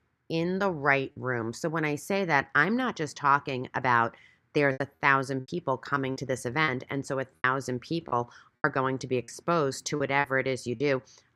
in the right room so when i say that i'm not just talking about there's a thousand people coming to this event and so a thousand people are going to be exposed to whatever it is you do